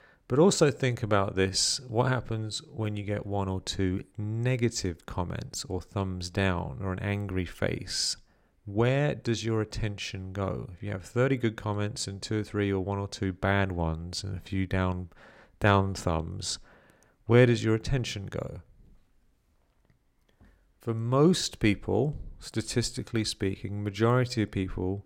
But also think about this, what happens when you get one or two negative comments or thumbs down or an angry face? Where does your attention go? If you have 30 good comments and two or three or one or two bad ones and a few down, down thumbs, where does your attention go? For most people, statistically speaking, majority of people